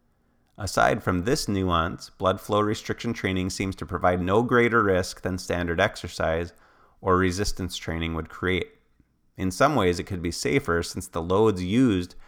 Aside from this nuance, blood flow restriction training seems to provide no greater risk than standard exercise or resistance training would create. In some ways, it could be safer since the loads used